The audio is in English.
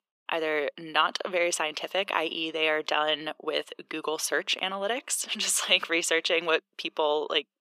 either not very scientific i.e. they are done with google search analytics I'm just like researching what people like